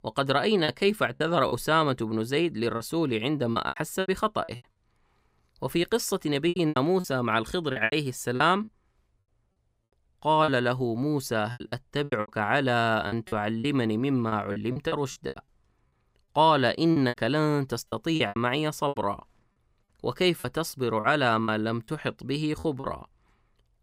وقد رأينا كيف اعتذر أسامة بن زيد للرسول عندما أحس بخطئه وفي قصة نبينا موسى مع الخضر عليه السلام قال له موسى هل أتبعك على أن تعلمني مما علمت رشدا قال إنك لن تستطيع معي صبرا وكيف تصبر على ما لم تحط به خبرا